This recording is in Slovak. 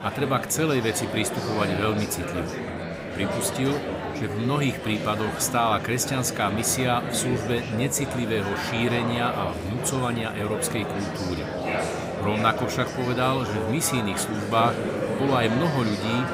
a treba k celej veci pristupovať veľmi citlivo pripustil, že v mnohých prípadoch stála kresťanská misia v službe necitlivého šírenia a vnúcovania európskej kultúry. Rovnako však povedal, že v misijných službách bolo aj mnoho ľudí,